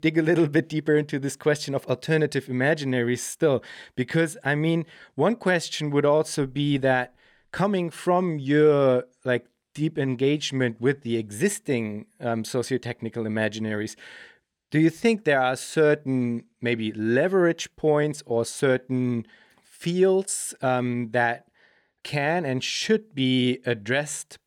dig a little bit deeper into this question of alternative imaginaries, still, because I mean, one question would also be that coming from your like. Deep engagement with the existing um, socio technical imaginaries. Do you think there are certain maybe leverage points or certain fields um, that can and should be addressed